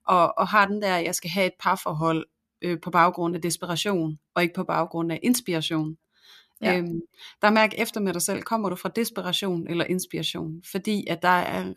og, og har den der at jeg skal have et parforhold øh, på baggrund af desperation og ikke på baggrund af inspiration ja. øhm, der mærker efter med dig selv kommer du fra desperation eller inspiration fordi at der er en